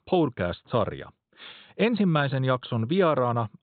podcast-sarja. Ensimmäisen jakson vieraana